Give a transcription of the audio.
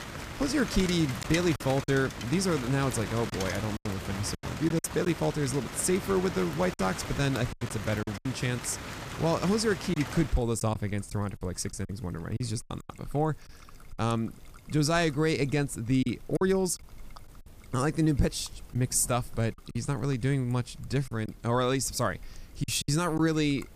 Jose Urquidy, Bailey Falter. These are now it's like, oh boy, I don't know if I necessarily want to do this. Bailey Falter is a little bit safer with the White Sox, but then I think it's a better win chance. Well, Jose Urquidy could pull this off against Toronto for like six innings, one to run. He's just done that before. Um, Josiah Gray against the Orioles. I like the new pitch mix stuff, but he's not really doing much different, or at least, I'm sorry, he, he's not really